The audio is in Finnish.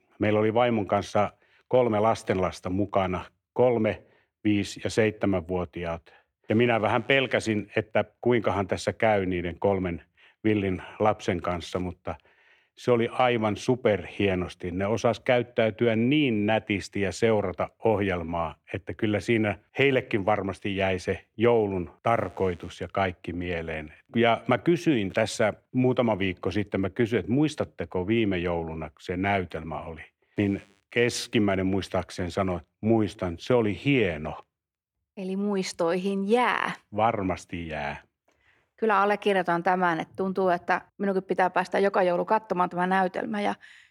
Meillä oli vaimon kanssa kolme lastenlasta mukana, kolme, viisi ja seitsemänvuotiaat. Ja minä vähän pelkäsin, että kuinkahan tässä käy niiden kolmen villin lapsen kanssa, mutta se oli aivan superhienosti. Ne osas käyttäytyä niin nätisti ja seurata ohjelmaa, että kyllä siinä heillekin varmasti jäi se joulun tarkoitus ja kaikki mieleen. Ja mä kysyin tässä muutama viikko sitten, mä kysyin, että muistatteko viime jouluna kun se näytelmä oli? Niin keskimmäinen muistaakseni sanoi, että muistan, että se oli hieno. Eli muistoihin jää. Varmasti jää. Kyllä allekirjoitan tämän, että tuntuu, että minun pitää päästä joka joulu katsomaan tämä näytelmä ja